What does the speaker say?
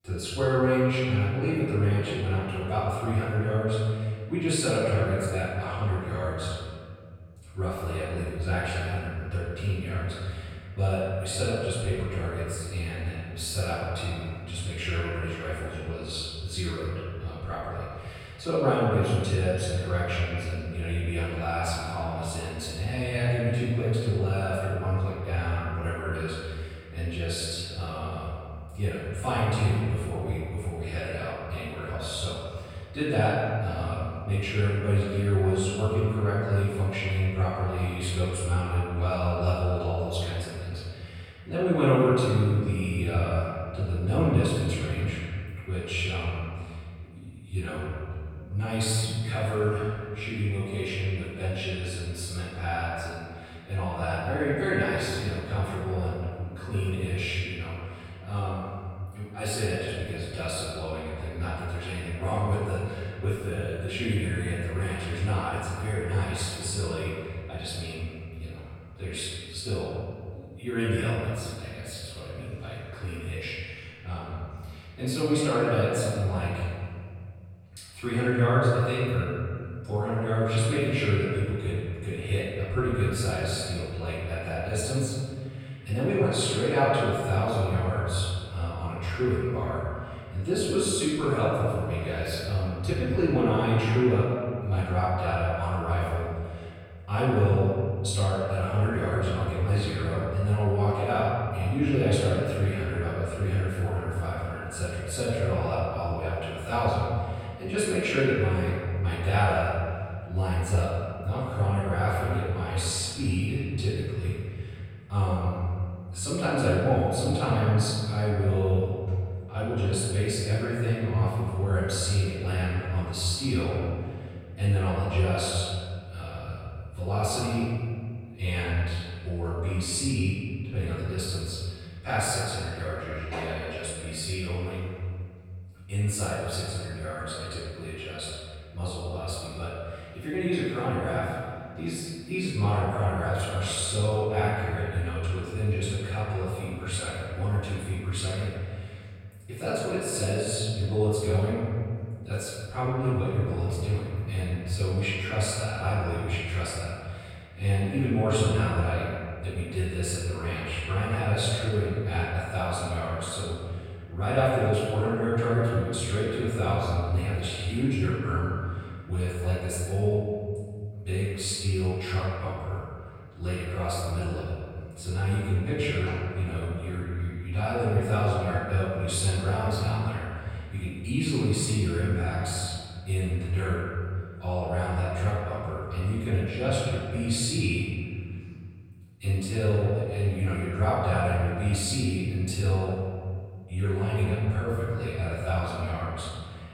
to the square range and i believe at the ranch it went out to about 300 yards we just set up targets at 100 yards roughly i believe it was actually 113 yards but we set up just paper targets and set out to just make sure everybody's rifles was zeroed uh, properly. So Brian would give some tips and corrections, and you know he'd be on glass and calling us in, saying, "Hey, yeah, give me two clicks to the left, or one click down, or whatever it is," and just uh, you know fine tune before we before we headed out anywhere else. So did that. Um, made sure everybody's gear was working correctly, functioning properly, scopes mounted well, leveled, all those kinds of things. And then we went over to the, uh, to the known distance range, which, um, you know, nice covered shooting location with benches and cement pads and, and all that very, very nice, you know, comfortable and clean ish, you know, um, I say that just because dust of blowing and things, not that there's anything wrong with the with the the shooting area at the ranch. There's not. It's a very nice facility. I just mean you know, there's still you're in the elements, I guess is what I mean by clean ish. Um, and so we started at something like three hundred yards, I think, or four hundred yards, just making sure that people could could hit a pretty good sized steel plate at that distance. And then we went straight out to a thousand yards, uh, on a truing bar. And this was super helpful for me guys. Um, typically when I true up my drop data on a rifle, I will start at a hundred yards and I'll get my zero and then I'll walk it out. know, usually I start at 300, I'll go 300, 400, 500, et cetera, et cetera, all out all the way out to a thousand and just make sure that my, my data lines up I'll chronograph and get my speed typically, um, sometimes i won't sometimes i will i will just base everything off of where i'm seeing it land on the steel and then i'll adjust uh, velocity and or bc depending on the distance past 600 yards usually i adjust bc only Inside of 600 yards, I typically adjust muzzle velocity. But if you're going to use a chronograph, these these modern chronographs are so accurate, you know, to within just a couple of feet per second, one or two feet per second. If that's what it says your bullet's going, that's probably what your bullet's doing, and so we should trust that. I believe we should trust that, and even more so now that I that we did this at the ranch. Brian had us truing at a thousand yards, so. Right after those 400-yard targets, we went straight to a thousand, and they have this huge dirt berm with like this old big steel truck bumper laid across the middle of it. So now you can picture, you know, you you dial in your thousand-yard dope and you send rounds down there. You can easily see your impacts in the dirt all around that truck bumper, and you can adjust your BC until, and you know, your drop data and your BC until. You're lining up perfectly at a thousand yards,